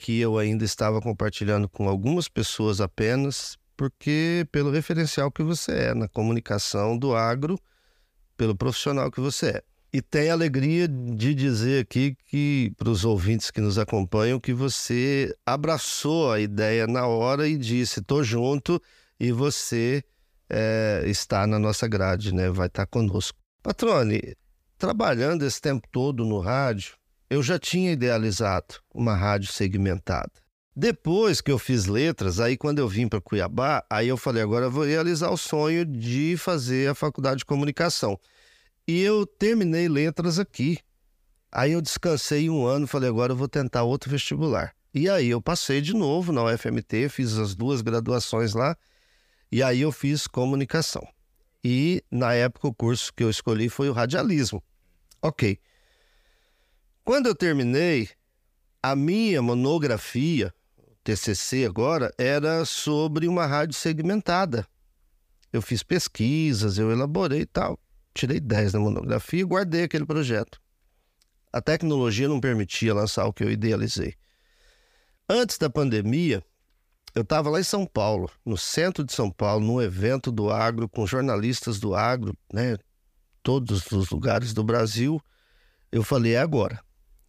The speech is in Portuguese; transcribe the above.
que eu ainda estava compartilhando com algumas pessoas apenas porque pelo referencial que você é na comunicação do Agro pelo profissional que você é e tenho a alegria de dizer aqui que para os ouvintes que nos acompanham que você abraçou a ideia na hora e disse estou junto e você é, está na nossa grade, né? Vai estar conosco, Patrone. Trabalhando esse tempo todo no rádio, eu já tinha idealizado uma rádio segmentada. Depois que eu fiz letras, aí quando eu vim para Cuiabá, aí eu falei agora eu vou realizar o sonho de fazer a faculdade de comunicação. E eu terminei letras aqui Aí eu descansei um ano Falei agora eu vou tentar outro vestibular E aí eu passei de novo na UFMT Fiz as duas graduações lá E aí eu fiz comunicação E na época o curso Que eu escolhi foi o radialismo Ok Quando eu terminei A minha monografia TCC agora Era sobre uma rádio segmentada Eu fiz pesquisas Eu elaborei tal tirei 10 na monografia e guardei aquele projeto. A tecnologia não permitia lançar o que eu idealizei. Antes da pandemia eu estava lá em São Paulo, no centro de São Paulo, num evento do agro com jornalistas do agro, né? Todos os lugares do Brasil eu falei é agora